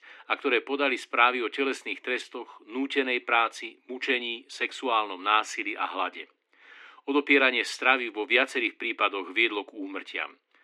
a ktoré podali správy o telesných trestoch, nútenej práci, mučení, sexuálnom násili a hlade. Odopieranie stravy vo viacerých prípadoch viedlo k úmrtiam.